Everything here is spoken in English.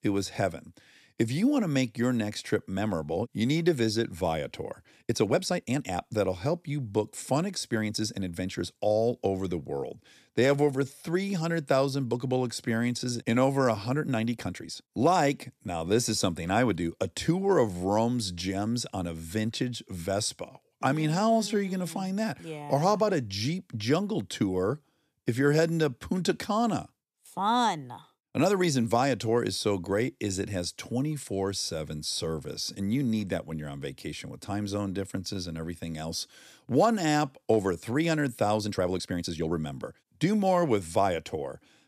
It was heaven. If you want to make your next trip memorable, you need to visit Viator. It's a website and app that'll help you book fun experiences and adventures all over the world. They have over 300,000 bookable experiences in over 190 countries. Like, now this is something I would do, a tour of Rome's gems on a vintage Vespa. I mean, how else are you going to find that? Yeah. Or how about a jeep jungle tour if you're heading to Punta Cana? Fun. Another reason Viator is so great is it has 24 7 service, and you need that when you're on vacation with time zone differences and everything else. One app, over 300,000 travel experiences you'll remember. Do more with Viator.